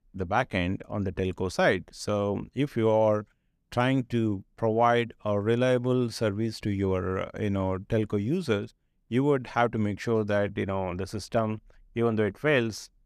the backend on the telco side so if you are Trying to provide a reliable service to your, you know, telco users, you would have to make sure that you know the system, even though it fails,